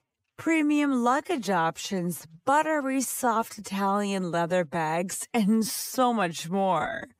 premium luggage options, buttery soft Italian leather bags, and so much more.